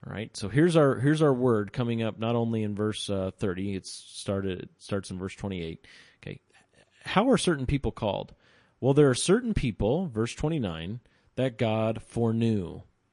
right so here's our here's our word coming up not only in verse uh, 30 it's started it starts in verse 28 okay how are certain people called well there are certain people verse 29 that god foreknew